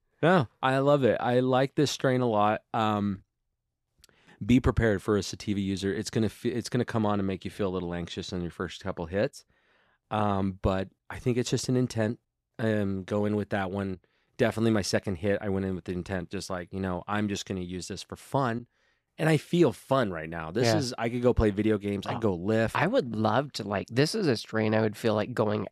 No, oh, I love it. I like this strain a lot. Um be prepared for a sativa user it's going to f- it's going to come on and make you feel a little anxious on your first couple hits um, but i think it's just an intent i'm going with that one definitely my second hit i went in with the intent just like you know i'm just going to use this for fun and i feel fun right now this yeah. is i could go play video games oh, i could go lift i would love to like this is a strain i would feel like going